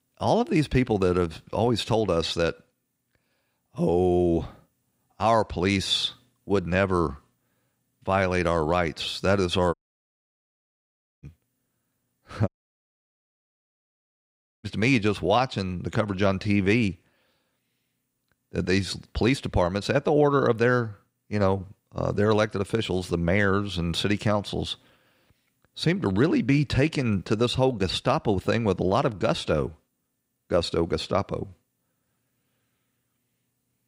all of these people that have always told us that oh our police would never violate our rights that is our seems to me, just watching the coverage on TV, that these police departments, at the order of their, you know, uh, their elected officials, the mayors and city councils, seem to really be taken to this whole Gestapo thing with a lot of gusto, gusto Gestapo.